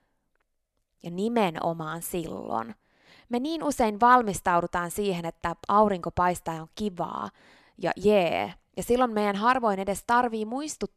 Ja nimenomaan silloin. Me niin usein valmistaudutaan siihen, että aurinko paistaa ja on kivaa. Ja jee, yeah. Ja silloin meidän harvoin edes tarvii